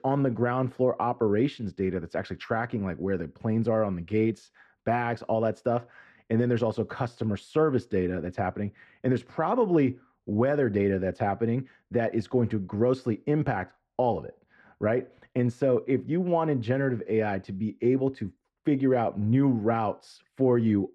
on the ground floor operations data that's actually tracking like where the planes are on the gates bags all that stuff and then there's also customer service data that's happening and there's probably weather data that's happening that is going to grossly impact all of it Right. And so, if you wanted generative AI to be able to figure out new routes for you